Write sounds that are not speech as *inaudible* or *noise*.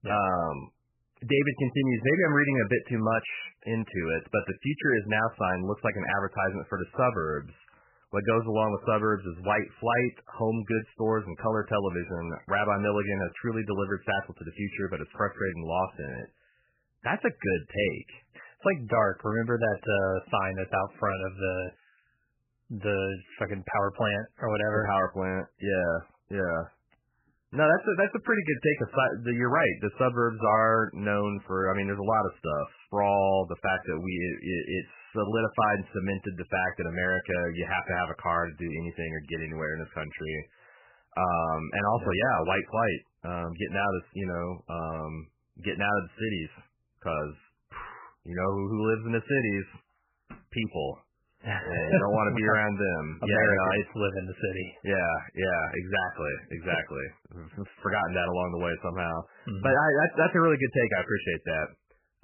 yeah. um David continues maybe I'm reading a bit too much into it but the future is now signed looks like an advertisement for the suburbs. What goes along with suburbs is white flight, home goods stores, and color television. Rabbi Milligan has truly delivered satchel to the future, but is frustrated and lost in it. That's a good take. It's like dark. Remember that uh, sign that's out front of the the fucking power plant or whatever? The power plant. Yeah, yeah no that's a, that's a pretty good take aside you're right the suburbs are known for i mean there's a lot of stuff sprawl the fact that we it, it solidified and cemented the fact that america you have to have a car to do anything or get anywhere in this country um, and also yeah white flight um, getting out of this, you know um, getting out of the cities because you know who, who lives in the cities people and you don't want to be around them. *laughs* Americans yeah, you know, it's, live in the city. Yeah, yeah, exactly, exactly. *laughs* Forgotten that along the way somehow. Mm-hmm. But I, that's that's a really good take. I appreciate that.